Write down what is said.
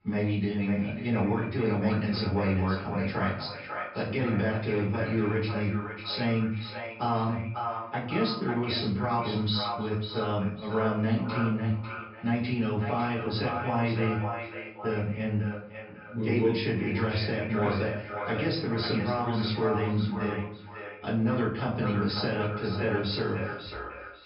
maybe doing, you know, work doing maintenance of way work on the tracks. But getting back to what you were originally saying, um, I guess there was some problems with um, around 19. 19- 1905. Was that why the, the, and well, David well, should address that more, yeah. but I guess there was some problems where they, that another company was set up to better serve.